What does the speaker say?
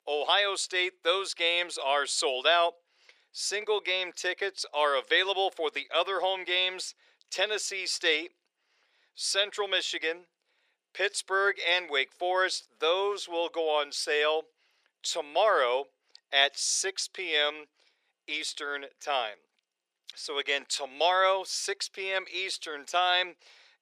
Ohio State, those games are sold out. Single game tickets are available for the other home games Tennessee State, Central Michigan, Pittsburgh, and Wake Forest. Those will go on sale tomorrow at 6 p.m. Eastern Time. So, again, tomorrow, 6 p.m. Eastern Time,